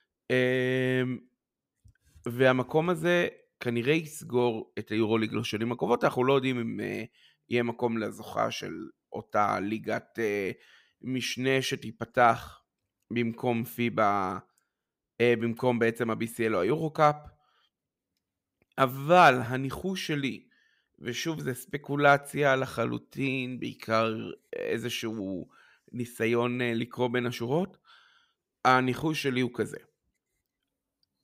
אה, והמקום הזה כנראה יסגור את היורוליגלו של יונים הקרובות, אנחנו לא יודעים אם אה, יהיה מקום לזוכה של אותה ליגת אה, משנה שתיפתח במקום, ב, אה, במקום בעצם ה-BCL או היורו-קאפ, אבל הניחוש שלי, ושוב זה ספקולציה לחלוטין, בעיקר איזשהו ניסיון לקרוא בין השורות, הניחוש שלי הוא כזה.